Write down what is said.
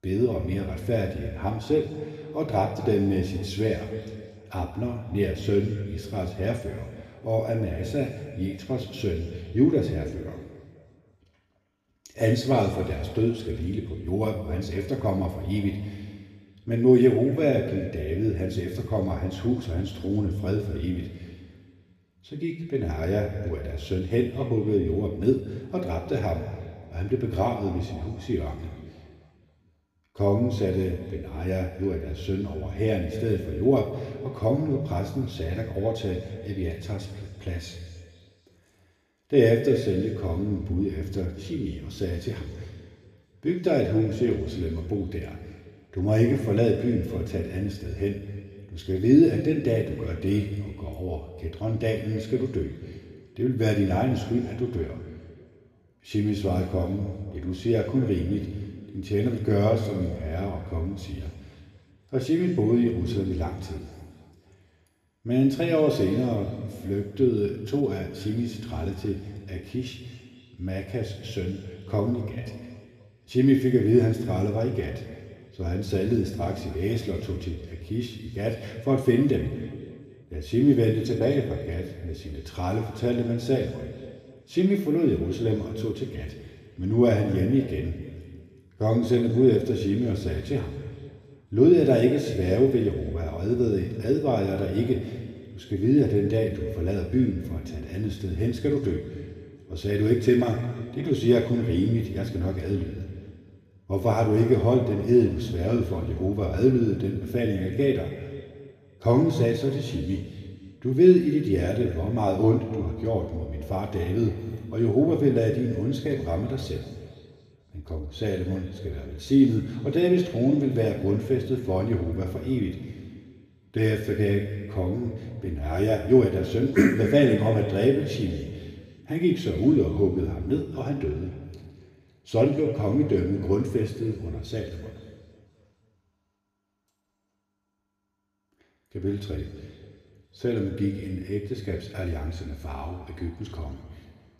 bedre og mere retfærdige end ham selv, og dræbte dem med sit sværd. Abner, Nærs søn, Israels herfører, og Amasa, Jetras søn, Judas herfører. Ansvaret for deres død skal hvile på Joab og hans efterkommere for evigt, men må Jehova give David, hans efterkommere, hans hus og hans trone fred for evigt, så gik Benaja, Joadas søn, hen og huggede Joab ned og dræbte ham, og han blev begravet ved sit hus i ørkenen, Kongen satte Benaja, Joadas søn, over herren i stedet for Joab, og kongen lod præsten Sadak overtage Abiatars plads. Derefter sendte kongen bud efter Shimei og sagde til ham, «Byg dig et hus i Jerusalem og bo der. Du må ikke forlade byen for at tage et andet sted hen. Du skal vide, at den dag, du gør det og går over Kedrondalen, skal du dø. Det vil være din egen skyld, at du dør.» Shimei svarede kongen, «Det du siger er kun rimeligt, din tjener vil gøre, som min herre og kongen siger. Og Simi boede i Jerusalem i lang tid. Men tre år senere flygtede to af Simis tralle til Akish, Makas søn, kongen i Gat. Simi fik at vide, at hans tralle var i Gat, så han salgede straks sit æsler og tog til Akish i Gat for at finde dem. Da Simi vendte tilbage fra Gat med sine tralle fortalte man Salomon, Simi forlod Jerusalem og tog til Gat, men nu er han hjemme igen. Kongen sendte bud efter Simi og sagde til ham, Lod jeg dig ikke sværge ved Jehova, og advarer jeg dig ikke, du skal vide, at den dag, du forlader byen for at tage et andet sted hen, skal du dø. Og sagde du ikke til mig, det du siger er kun rimeligt, jeg skal nok adlyde. Hvorfor har du ikke holdt den edde, du sværgede for en Jehova og adlyde den befaling, jeg gav dig? Kongen sagde så til Simi, du ved i dit hjerte, hvor meget ondt du har gjort mod min far David, og Jehova vil lade din ondskab ramme dig selv. Men kong Salomon skal være velsignet, og Davids trone vil være grundfæstet foran Jehova for evigt. Derefter gav kongen Benaja jo søn befaling om at dræbe Shimi. Han gik så ud og huggede ham ned, og han døde. Sådan blev kongedømmet grundfæstet under Salomon. Kapitel 3 Salomon gik en ægteskabsalliance med Faro, Ægyptens konge.